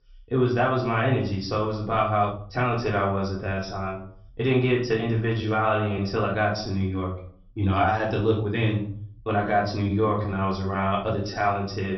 it was that was my energy. So it was about how talented I was at that time. It didn't get to individuality until I got to New York. You know, I had to look within when I got to New York and I was around other talented,